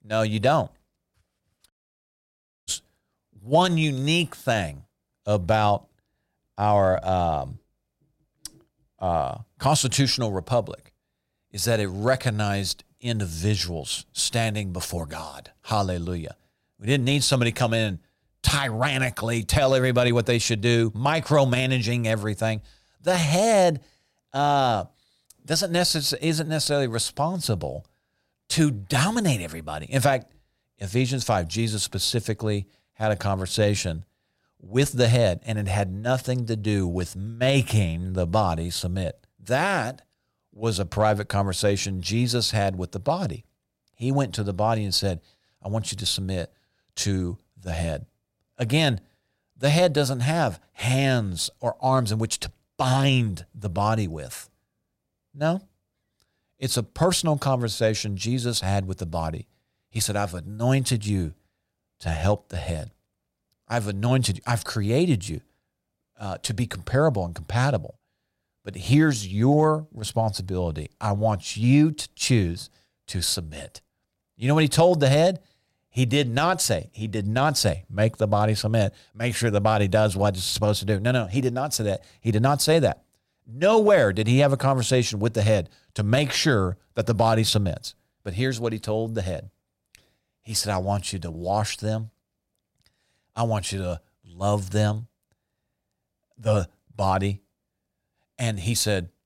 No, you don't. was one unique thing about our, um, uh, constitutional Republic is that it recognized individuals standing before God. Hallelujah. We didn't need somebody come in and tyrannically, tell everybody what they should do, micromanaging everything. The head uh, doesn't necessarily, isn't necessarily responsible to dominate everybody. In fact, Ephesians 5, Jesus specifically had a conversation. With the head, and it had nothing to do with making the body submit. That was a private conversation Jesus had with the body. He went to the body and said, I want you to submit to the head. Again, the head doesn't have hands or arms in which to bind the body with. No, it's a personal conversation Jesus had with the body. He said, I've anointed you to help the head. I've anointed you. I've created you uh, to be comparable and compatible. But here's your responsibility. I want you to choose to submit. You know what he told the head? He did not say, he did not say, make the body submit. Make sure the body does what it's supposed to do. No, no. He did not say that. He did not say that. Nowhere did he have a conversation with the head to make sure that the body submits. But here's what he told the head He said, I want you to wash them. I want you to love them, the body. And he said,